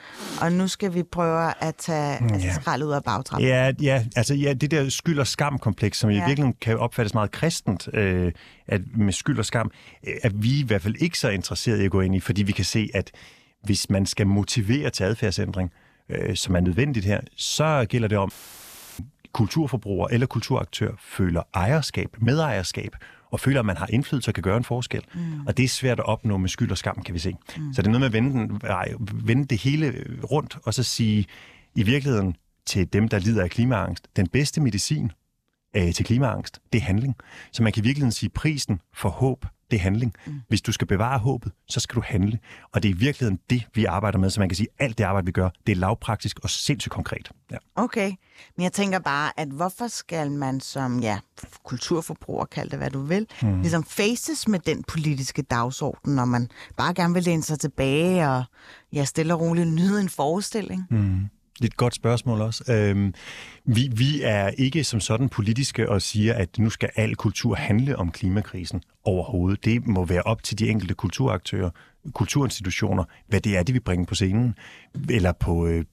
og nu skal vi prøve at tage ja. skrald ud af bagtrækket. Ja, ja, altså, ja, det der skyld-og-skam-kompleks, som ja. i virkeligheden kan opfattes meget kristent øh, at med skyld og skam, er vi i hvert fald ikke så interesserede i at gå ind i, fordi vi kan se, at hvis man skal motivere til adfærdsændring, øh, som er nødvendigt her, så gælder det om, kulturforbruger eller kulturaktør føler ejerskab, medejerskab, og føler, at man har indflydelse og kan gøre en forskel. Mm. Og det er svært at opnå med skyld og skam, kan vi se. Mm. Så det er noget med at vende, den, vende det hele rundt, og så sige i virkeligheden til dem, der lider af klimaangst, den bedste medicin øh, til klimaangst, det er handling. Så man kan i virkeligheden sige, prisen for håb, det er handling. Hvis du skal bevare håbet, så skal du handle. Og det er i virkeligheden det, vi arbejder med. Så man kan sige, at alt det arbejde, vi gør, det er lavpraktisk og sindssygt konkret. Ja. Okay. Men jeg tænker bare, at hvorfor skal man som ja, kulturforbruger, kalde det hvad du vil, mm. ligesom faces med den politiske dagsorden, når man bare gerne vil læne sig tilbage og ja, stille og roligt nyde en forestilling? Mm. Det er et godt spørgsmål også. Øhm, vi, vi er ikke som sådan politiske og siger, at nu skal al kultur handle om klimakrisen overhovedet. Det må være op til de enkelte kulturaktører, kulturinstitutioner, hvad det er, de vil bringe på scenen, eller på,